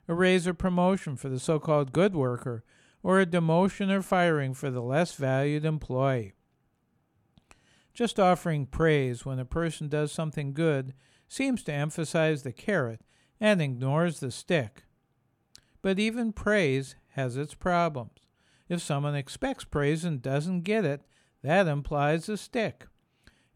a raise or promotion for the so called good worker, or a demotion or firing for the less valued employee. Just offering praise when a person does something good seems to emphasize the carrot and ignores the stick. But even praise has its problems. If someone expects praise and doesn't get it, that implies a stick